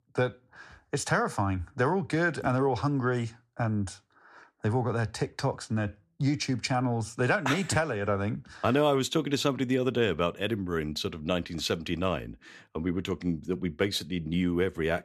that it's terrifying. They're all good and they're all hungry, and they've all got their TikToks and their YouTube channels, they don't need Telly, I don't think. I know. I was talking to somebody the other day about Edinburgh in sort of 1979, and we were talking that we basically knew every